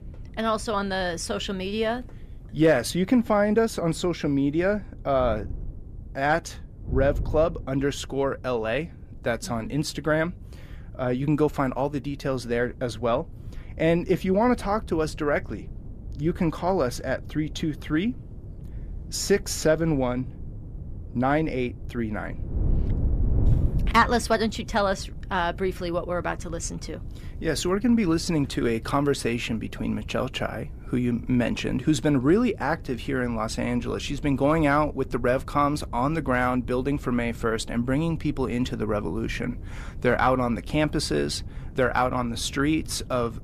And also on the social media? Yes, yeah, so you can find us on social media uh, at RevClub_LA. underscore LA. That's mm-hmm. on Instagram. Uh, you can go find all the details there as well. And if you want to talk to us directly, you can call us at 323 671 9839. Atlas, why don't you tell us uh, briefly what we're about to listen to? Yeah, so we're going to be listening to a conversation between Michelle Chai, who you mentioned, who's been really active here in Los Angeles. She's been going out with the RevComs on the ground, building for May 1st, and bringing people into the revolution. They're out on the campuses, they're out on the streets of